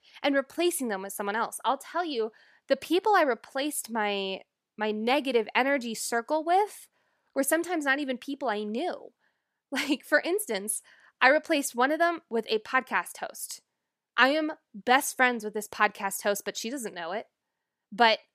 and replacing them with someone else. I'll tell you, the people I replaced my my negative energy circle with were sometimes not even people i knew like for instance i replaced one of them with a podcast host i am best friends with this podcast host but she doesn't know it but